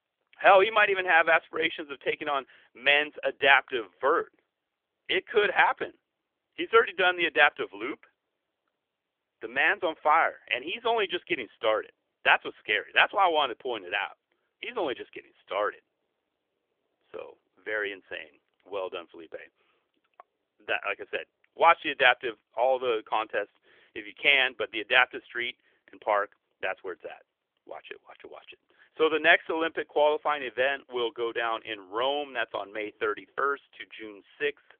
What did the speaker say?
Hell, he might even have aspirations of taking on men's adaptive vert. It could happen. He's already done the adaptive loop. The man's on fire, and he's only just getting started. That's what's scary. That's why I wanted to point it out he's only just getting started so very insane well done felipe that like i said watch the adaptive all the contests if you can but the adaptive street and park that's where it's at watch it watch it watch it so the next olympic qualifying event will go down in rome that's on may 31st to june 6th